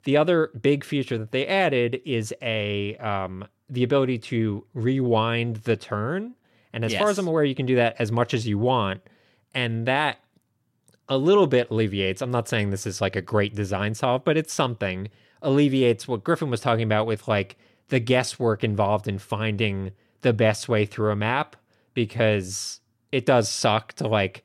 the other big feature that they added is a um, the ability to rewind the turn and as yes. far as i'm aware you can do that as much as you want and that a little bit alleviates. I'm not saying this is like a great design solve, but it's something. Alleviates what Griffin was talking about with like the guesswork involved in finding the best way through a map because it does suck to like,